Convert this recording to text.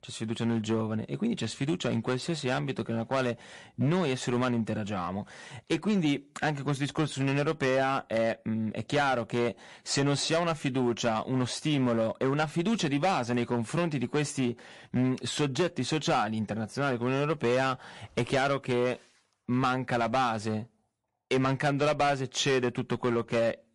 c'è sfiducia nel giovane e quindi c'è sfiducia in qualsiasi ambito che nella quale noi esseri umani interagiamo. E quindi anche questo discorso sull'Unione Europea è, mh, è chiaro che se non si ha una fiducia, uno stimolo e una fiducia di base nei confronti di questi mh, soggetti sociali internazionali come l'Unione Europea, è Chiaro che manca la base e mancando la base cede tutto quello che è